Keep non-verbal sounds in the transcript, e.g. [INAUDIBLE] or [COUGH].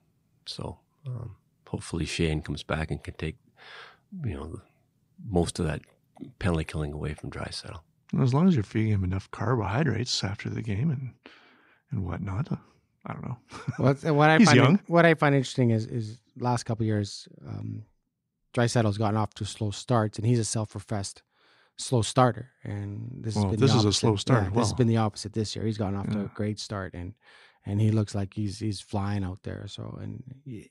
so um, hopefully Shane comes back and can take you know most of that. Penalty killing away from Settle. As long as you're feeding him enough carbohydrates after the game and and whatnot, uh, I don't know. [LAUGHS] well, what I he's find young. It, What I find interesting is is last couple of years, um, Dry has gotten off to slow starts, and he's a self-professed slow starter. And this well, has been this the is a slow start. Yeah, well, this has been the opposite this year. He's gotten off yeah. to a great start, and and he looks like he's he's flying out there. So and he,